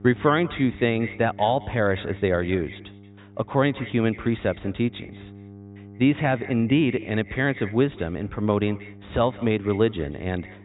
referring to things that all perish as they are used, according to human precepts and teachings. These have indeed an appearance of wisdom in promoting self made religion and